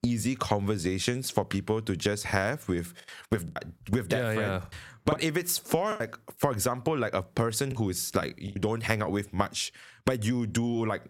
easy conversations for people to just have with. With that, with that yeah, friend, yeah. but if it's for like, for example, like a person who is like you don't hang out with much, but you do like